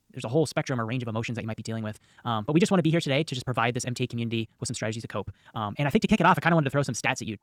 there's a whole spectrum or range of emotions that you might be dealing with. Um, but we just want to be here today to just provide this MTA community with some strategies to cope. Um, and I think to kick it off, I kind of wanted to throw some stats at you.